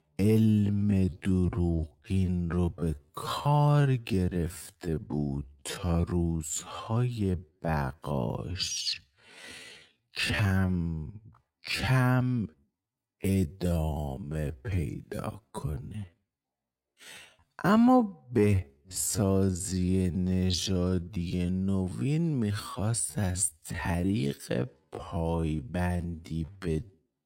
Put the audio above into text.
علم دروغین رو به کار گرفته بود تا روزهای بقاش کم کم ادامه پیدا کنه اما به سازی نژادی نوین میخواست از طریق پایبندی به